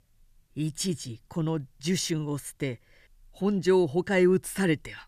一時この受春を捨て本上をかへ移されては